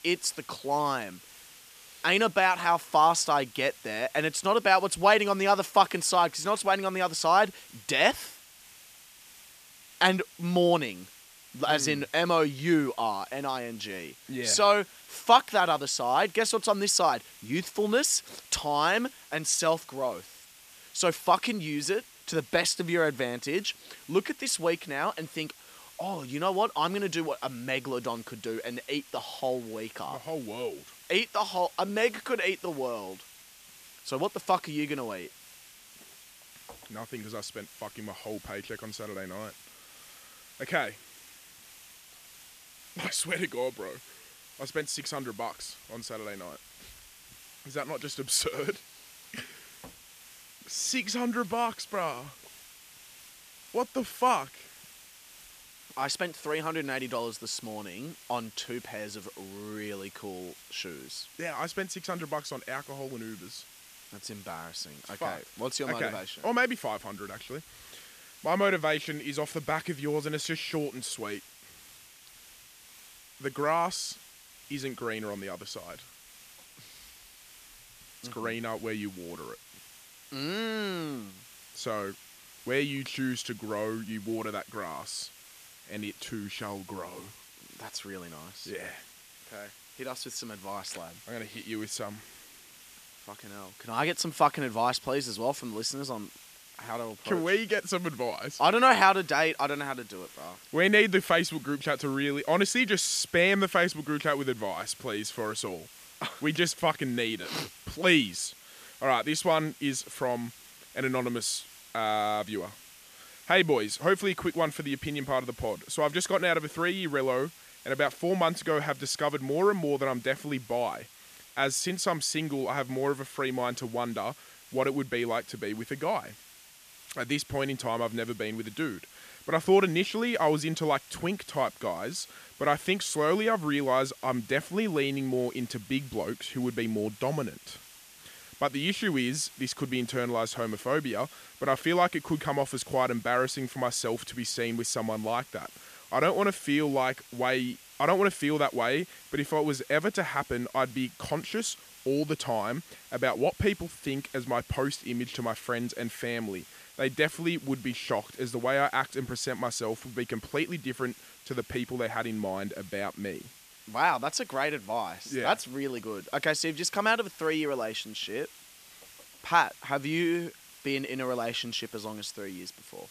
it's the climb. Ain't about how fast I get there. And it's not about what's waiting on the other fucking side. Because you know what's waiting on the other side? Death and mourning. Mm. As in M O U R N I N G. Yeah. So fuck that other side. Guess what's on this side? Youthfulness, time, and self growth. So fucking use it to the best of your advantage. Look at this week now and think. Oh, you know what? I'm going to do what a megalodon could do and eat the whole week up. The whole world. Eat the whole a meg could eat the world. So what the fuck are you going to eat? Nothing cuz I spent fucking my whole paycheck on Saturday night. Okay. I swear to god, bro. I spent 600 bucks on Saturday night. Is that not just absurd? 600 bucks, bro. What the fuck? I spent three hundred and eighty dollars this morning on two pairs of really cool shoes. Yeah, I spent six hundred bucks on alcohol and Ubers. That's embarrassing. It's okay, fucked. what's your okay. motivation? Or maybe five hundred actually. My motivation is off the back of yours, and it's just short and sweet. The grass isn't greener on the other side. It's mm-hmm. greener where you water it. Mm. So, where you choose to grow, you water that grass. And it too shall grow. That's really nice. Yeah. Okay. Hit us with some advice, lad. I'm going to hit you with some. Fucking hell. Can I get some fucking advice, please, as well, from the listeners on how to approach? Can we get some advice? I don't know how to date. I don't know how to do it, bro. We need the Facebook group chat to really, honestly, just spam the Facebook group chat with advice, please, for us all. we just fucking need it. Please. All right. This one is from an anonymous uh, viewer. Hey boys, hopefully a quick one for the opinion part of the pod. So I've just gotten out of a three-year relo and about four months ago have discovered more and more that I'm definitely bi. As since I'm single, I have more of a free mind to wonder what it would be like to be with a guy. At this point in time, I've never been with a dude. But I thought initially I was into like twink type guys, but I think slowly I've realized I'm definitely leaning more into big blokes who would be more dominant. But the issue is this could be internalized homophobia, but I feel like it could come off as quite embarrassing for myself to be seen with someone like that. I don't want to feel like way I don't want to feel that way, but if it was ever to happen, I'd be conscious all the time about what people think as my post image to my friends and family. They definitely would be shocked as the way I act and present myself would be completely different to the people they had in mind about me. Wow, that's a great advice. Yeah. That's really good. Okay, so you've just come out of a three-year relationship. Pat, have you been in a relationship as long as three years before?